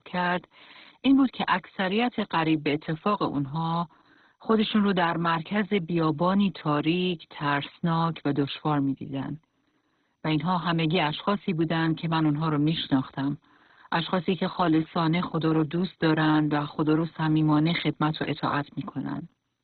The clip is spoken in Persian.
کرد این بود که اکثریت قریب به اتفاق اونها خودشون رو در مرکز بیابانی تاریک، ترسناک و دشوار می دیدن. و اینها همگی اشخاصی بودند که من اونها رو می شناختم. اشخاصی که خالصانه خدا رو دوست دارند و خدا رو صمیمانه خدمت و اطاعت می کنن.